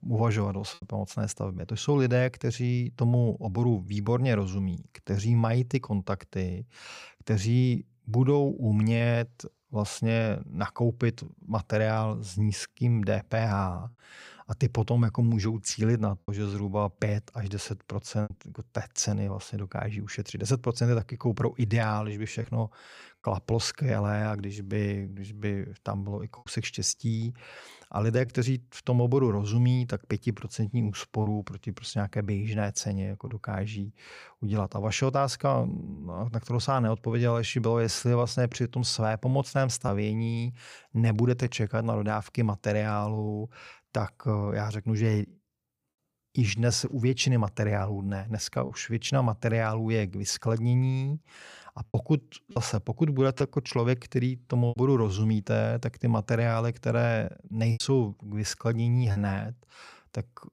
uvažovat o své pomocné stavbě. To jsou lidé, kteří tomu oboru výborně rozumí, kteří mají ty kontakty, kteří budou umět vlastně nakoupit materiál s nízkým DPH a ty potom jako můžou cílit na to, že zhruba 5 až 10 jako té ceny vlastně dokáží ušetřit. 10 je taky pro ideál, když by všechno klaplo skvěle a když by, když by tam bylo i kousek štěstí. A lidé, kteří v tom oboru rozumí, tak 5 úsporu proti prostě nějaké běžné ceně jako dokáží udělat. A vaše otázka, na kterou sám já neodpověděl, ještě bylo, jestli vlastně při tom své pomocném stavění nebudete čekat na dodávky materiálu, tak já řeknu, že již dnes u většiny materiálů ne. Dneska už většina materiálů je k vyskladnění. A pokud, zase, pokud budete jako člověk, který tomu oboru rozumíte, tak ty materiály, které nejsou k vyskladnění hned, tak